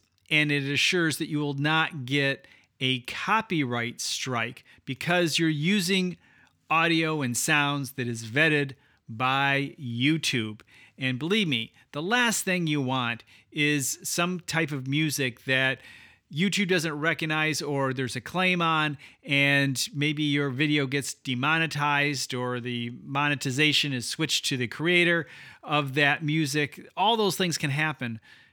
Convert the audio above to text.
and it assures that you will not get a copyright strike because you're using audio and sounds that is vetted by YouTube. And believe me, the last thing you want is some type of music that. YouTube doesn't recognize, or there's a claim on, and maybe your video gets demonetized, or the monetization is switched to the creator of that music. All those things can happen.